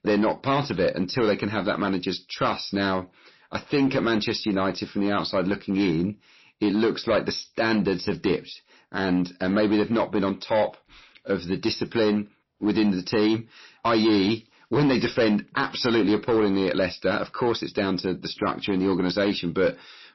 they're not part of it until they can have that manager's trust. Now, I think at Manchester United from the outside looking in, it looks like the standards have dipped and, and maybe they've not been on top of the discipline within the team. Ie, when they defend absolutely appallingly at Leicester. Of course it's down to the structure and the organisation, but